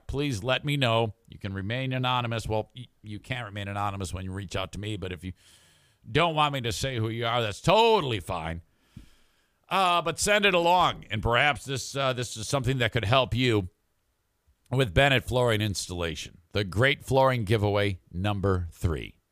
please let me know you can remain anonymous well you can't remain anonymous when you reach out to me but if you don't want me to say who you are that's totally fine uh, but send it along and perhaps this, uh, this is something that could help you with bennett flooring installation the great flooring giveaway number three